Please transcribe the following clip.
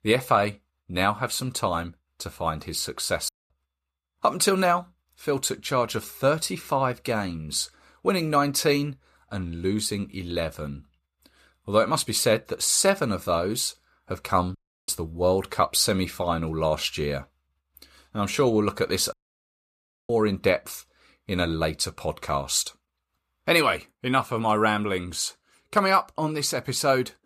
the FA now have some time to find his successor. Up until now, Phil took charge of 35 games, winning 19 and losing 11. Although it must be said that seven of those have come since the World Cup semi final last year. And I'm sure we'll look at this more in depth in a later podcast. Anyway, enough of my ramblings. Coming up on this episode.